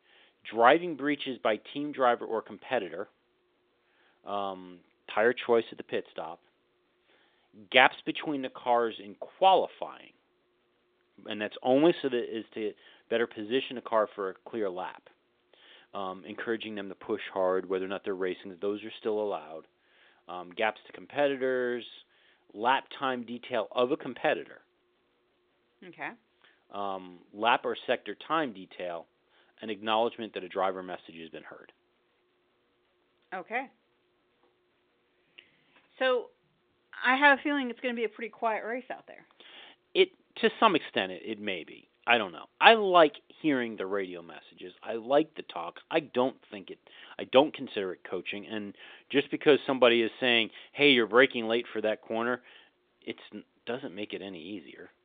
driving breaches by team driver or competitor, um, tire choice at the pit stop, gaps between the cars in qualifying, and that's only so that it is to better position a car for a clear lap, um, encouraging them to push hard whether or not they're racing. Those are still allowed, um, gaps to competitors lap time detail of a competitor okay um, lap or sector time detail an acknowledgement that a driver message has been heard okay so i have a feeling it's going to be a pretty quiet race out there it to some extent it, it may be I don't know. I like hearing the radio messages. I like the talk. I don't think it. I don't consider it coaching. And just because somebody is saying, "Hey, you're breaking late for that corner," it doesn't make it any easier.